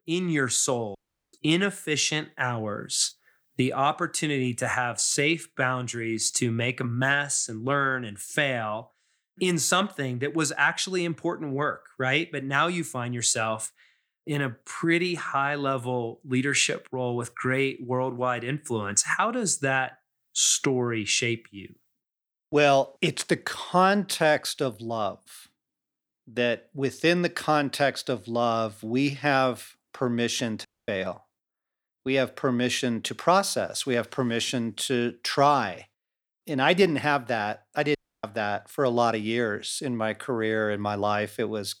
in your soul? inefficient hours, the opportunity to have safe boundaries, to make a mess and learn and fail in something that was actually important work, right? But now you find yourself. In a pretty high level leadership role with great worldwide influence. How does that story shape you? Well, it's the context of love, that within the context of love, we have permission to fail, we have permission to process, we have permission to try. And I didn't have that. I didn't have that for a lot of years in my career, in my life. It was